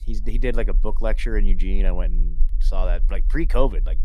he's, he did like a book lecture in Eugene. I went and saw that like pre COVID like